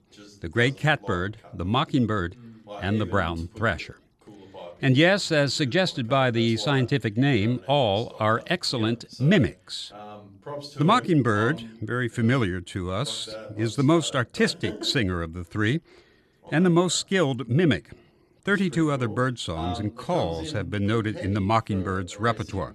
the gray catbird, the mockingbird, and the brown thrasher. and yes, as suggested by the scientific name, all are excellent mimics the mockingbird, very familiar to us, is the most artistic singer of the three and the most skilled mimic. thirty two other bird songs and calls have been noted in the mockingbird's repertoire,